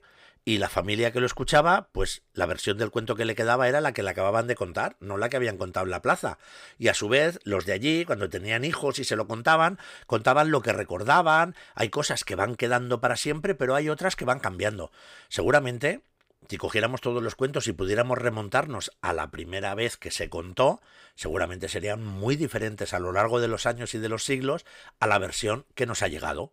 y la familia que lo escuchaba, pues la versión del cuento que le quedaba era la que le acababan de contar, no la que habían contado en la plaza. Y a su vez los de allí, cuando tenían hijos y se lo contaban, contaban lo que recordaban. Hay cosas que van quedando para siempre, pero hay otras que van cambiando. Seguramente... Si cogiéramos todos los cuentos y pudiéramos remontarnos a la primera vez que se contó, seguramente serían muy diferentes a lo largo de los años y de los siglos a la versión que nos ha llegado,